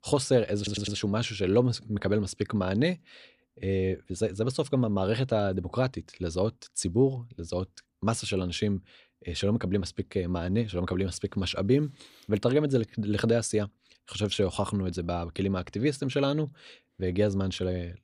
חוסר איזשהו משהו שלא מקבל מספיק מענה וזה זה בסוף גם המערכת הדמוקרטית לזהות ציבור לזהות מסה של אנשים. שלא מקבלים מספיק מענה שלא מקבלים מספיק משאבים ולתרגם את זה לכדי עשייה. אני חושב שהוכחנו את זה בכלים האקטיביסטים שלנו והגיע הזמן שלא